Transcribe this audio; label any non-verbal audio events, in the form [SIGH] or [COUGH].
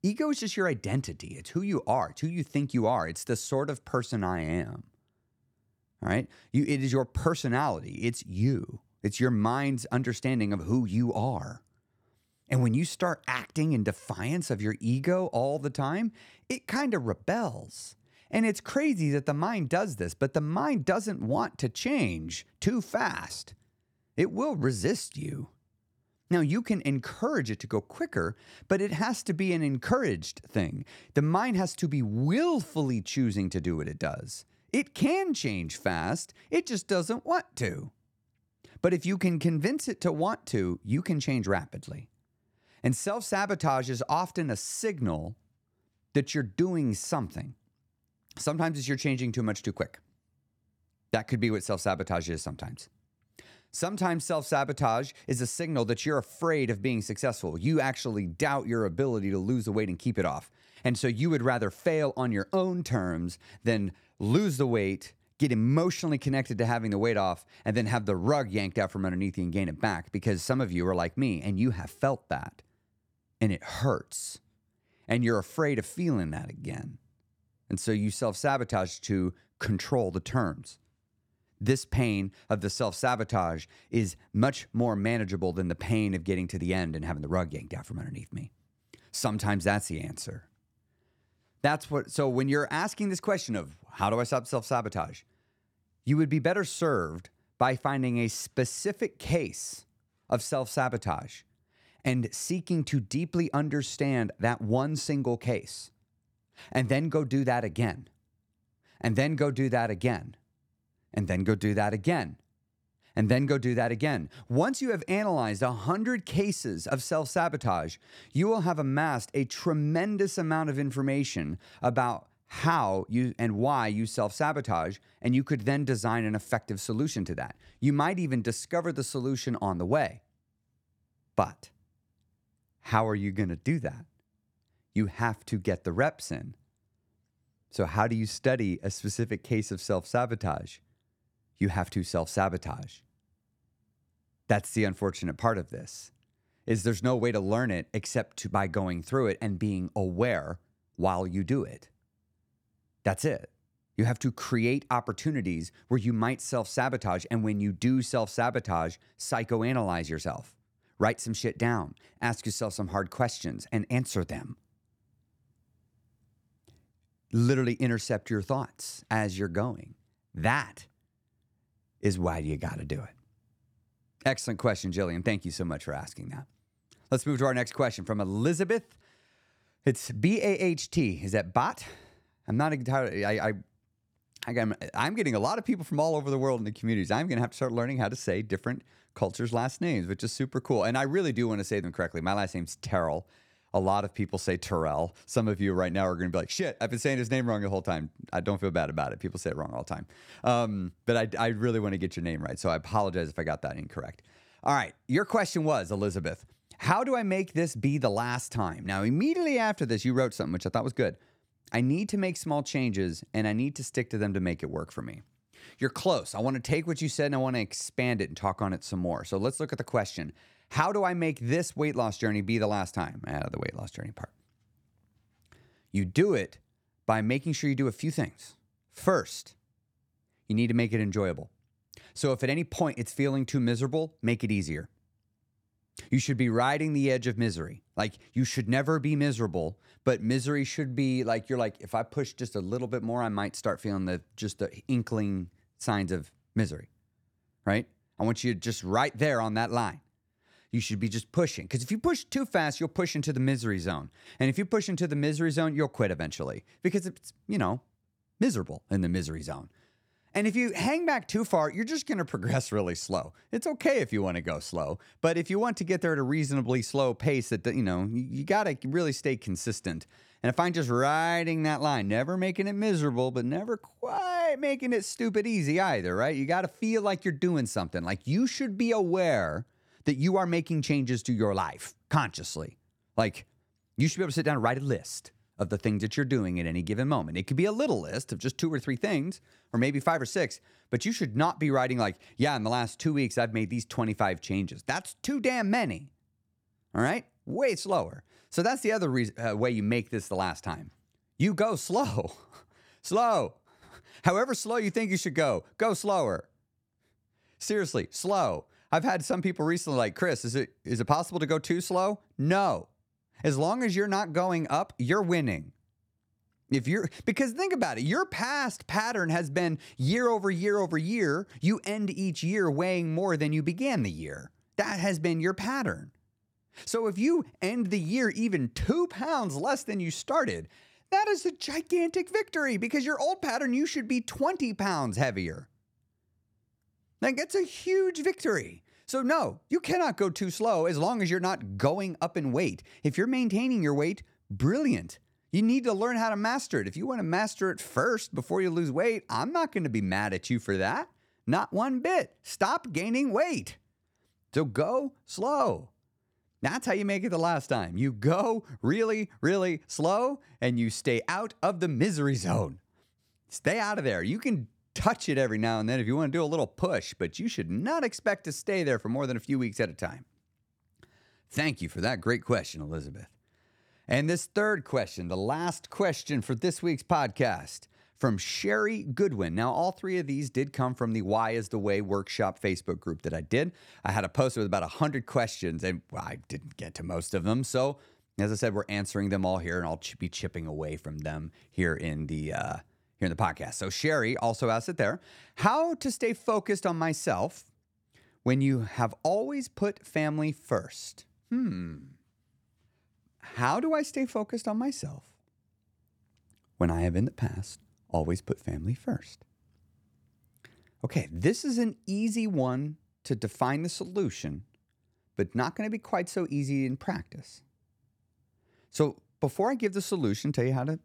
Ego is just your identity. It's who you are. It's who you think you are. It's the sort of person I am. All right. You, it is your personality. It's you. It's your mind's understanding of who you are. And when you start acting in defiance of your ego all the time, it kind of rebels. And it's crazy that the mind does this, but the mind doesn't want to change too fast. It will resist you. Now, you can encourage it to go quicker, but it has to be an encouraged thing. The mind has to be willfully choosing to do what it does. It can change fast, it just doesn't want to. But if you can convince it to want to, you can change rapidly. And self sabotage is often a signal that you're doing something. Sometimes it's you're changing too much too quick. That could be what self sabotage is sometimes. Sometimes self sabotage is a signal that you're afraid of being successful. You actually doubt your ability to lose the weight and keep it off. And so you would rather fail on your own terms than lose the weight, get emotionally connected to having the weight off, and then have the rug yanked out from underneath you and gain it back. Because some of you are like me and you have felt that and it hurts and you're afraid of feeling that again. And so you self sabotage to control the terms. This pain of the self sabotage is much more manageable than the pain of getting to the end and having the rug yanked out from underneath me. Sometimes that's the answer. That's what, so when you're asking this question of how do I stop self sabotage, you would be better served by finding a specific case of self sabotage and seeking to deeply understand that one single case and then go do that again and then go do that again. And then go do that again. and then go do that again. Once you have analyzed a hundred cases of self-sabotage, you will have amassed a tremendous amount of information about how you and why you self-sabotage, and you could then design an effective solution to that. You might even discover the solution on the way. But how are you going to do that? You have to get the reps in. So how do you study a specific case of self-sabotage? you have to self-sabotage that's the unfortunate part of this is there's no way to learn it except to by going through it and being aware while you do it that's it you have to create opportunities where you might self-sabotage and when you do self-sabotage psychoanalyze yourself write some shit down ask yourself some hard questions and answer them literally intercept your thoughts as you're going that is why do you got to do it? Excellent question, Jillian. Thank you so much for asking that. Let's move to our next question from Elizabeth. It's B-A-H-T. Is that bot? I'm not entirely, I, I, I, I'm, I'm getting a lot of people from all over the world in the communities. I'm going to have to start learning how to say different cultures' last names, which is super cool. And I really do want to say them correctly. My last name's Terrell. A lot of people say Terrell. Some of you right now are gonna be like, shit, I've been saying his name wrong the whole time. I don't feel bad about it. People say it wrong all the time. Um, but I, I really wanna get your name right. So I apologize if I got that incorrect. All right, your question was, Elizabeth, how do I make this be the last time? Now, immediately after this, you wrote something which I thought was good. I need to make small changes and I need to stick to them to make it work for me. You're close. I wanna take what you said and I wanna expand it and talk on it some more. So let's look at the question. How do I make this weight loss journey be the last time out uh, of the weight loss journey part? You do it by making sure you do a few things. First, you need to make it enjoyable. So if at any point it's feeling too miserable, make it easier. You should be riding the edge of misery. Like you should never be miserable, but misery should be like you're like if I push just a little bit more I might start feeling the just the inkling signs of misery. Right? I want you to just right there on that line you should be just pushing because if you push too fast you'll push into the misery zone and if you push into the misery zone you'll quit eventually because it's you know miserable in the misery zone and if you hang back too far you're just going to progress really slow it's okay if you want to go slow but if you want to get there at a reasonably slow pace that you know you got to really stay consistent and if i'm just riding that line never making it miserable but never quite making it stupid easy either right you got to feel like you're doing something like you should be aware that you are making changes to your life consciously. Like, you should be able to sit down and write a list of the things that you're doing at any given moment. It could be a little list of just two or three things, or maybe five or six, but you should not be writing, like, yeah, in the last two weeks, I've made these 25 changes. That's too damn many. All right? Way slower. So, that's the other re- uh, way you make this the last time. You go slow. [LAUGHS] slow. [LAUGHS] However, slow you think you should go, go slower. Seriously, slow. I've had some people recently like Chris, is it, is it possible to go too slow? No. As long as you're not going up, you're winning. If you're, Because think about it, your past pattern has been year over year over year, you end each year weighing more than you began the year. That has been your pattern. So if you end the year even two pounds less than you started, that is a gigantic victory because your old pattern, you should be 20 pounds heavier. That gets a huge victory. So, no, you cannot go too slow as long as you're not going up in weight. If you're maintaining your weight, brilliant. You need to learn how to master it. If you want to master it first before you lose weight, I'm not going to be mad at you for that. Not one bit. Stop gaining weight. So, go slow. That's how you make it the last time. You go really, really slow and you stay out of the misery zone. Stay out of there. You can touch it every now and then if you want to do a little push but you should not expect to stay there for more than a few weeks at a time thank you for that great question elizabeth and this third question the last question for this week's podcast from sherry goodwin now all three of these did come from the why is the way workshop facebook group that i did i had a post with about 100 questions and i didn't get to most of them so as i said we're answering them all here and i'll be chipping away from them here in the uh, here in the podcast. So Sherry also asked it there. How to stay focused on myself when you have always put family first? Hmm. How do I stay focused on myself when I have in the past always put family first? Okay, this is an easy one to define the solution, but not going to be quite so easy in practice. So before I give the solution, tell you how